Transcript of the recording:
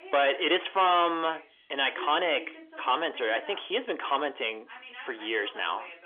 but it is from an iconic commenter. I think he has been commenting for years now.